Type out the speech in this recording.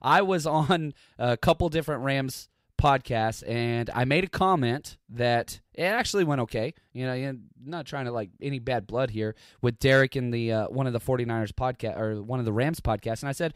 i was on a couple different rams podcast and I made a comment that it actually went okay you know and I'm not trying to like any bad blood here with Derek in the uh, one of the 49ers podcast or one of the Rams podcasts and I said